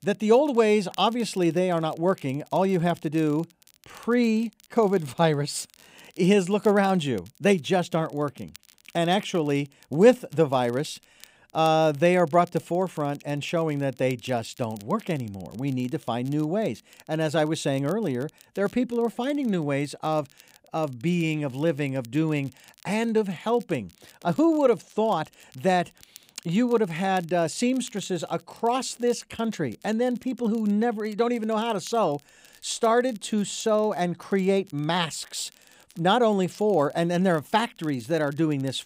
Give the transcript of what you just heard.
that the old ways obviously they are not working all you have to do pre-covid virus is look around you they just aren't working and actually with the virus uh, they are brought to forefront and showing that they just don't work anymore we need to find new ways and as i was saying earlier there are people who are finding new ways of of being of living of doing and of helping uh, who would have thought that you would have had uh, seamstresses across this country and then people who never don't even know how to sew started to sew and create masks not only for and, and there are factories that are doing this